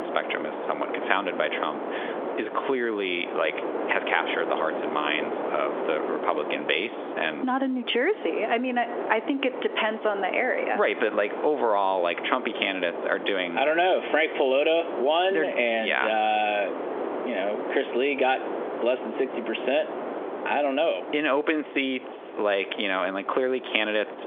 spectrum is somewhat confounded by Trump, is clearly like, has captured the hearts and minds of the republican base and not in new jersey i mean I, I think it depends on the area right but like overall like trumpy candidates are doing i don't know frank Pelota won and yeah. uh, you know chris lee got less than 60% i don't know in open seats like you know and like clearly candidates